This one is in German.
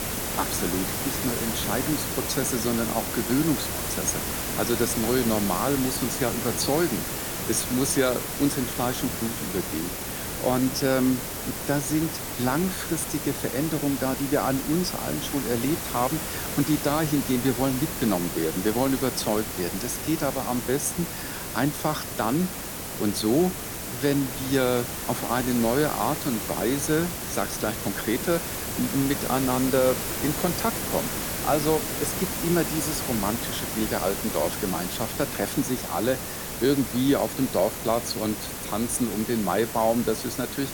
Absolut. Nicht nur Entscheidungsprozesse, sondern auch Gewöhnungsprozesse. Also das neue Normal muss uns ja überzeugen. Es muss ja uns in Fleisch und Blut übergehen. Und ähm, da sind langfristige Veränderungen da, die wir an uns allen schon erlebt haben und die dahingehen, wir wollen mitgenommen werden, wir wollen überzeugt werden. Das geht aber am besten einfach dann und so, wenn wir auf eine neue Art und Weise, ich sage es gleich konkreter, miteinander in Kontakt kommen. Also es gibt immer dieses romantische Bild der alten Dorfgemeinschaft. Da treffen sich alle irgendwie auf dem Dorfplatz und tanzen um den Maibaum. Das ist